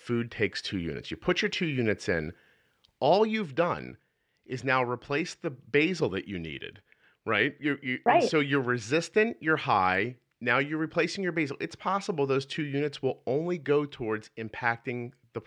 food takes 2 units. You put your 2 units in. All you've done is now replace the basal that you needed, right? You're, you right. so you're resistant, you're high. Now you're replacing your basal. It's possible those 2 units will only go towards impacting the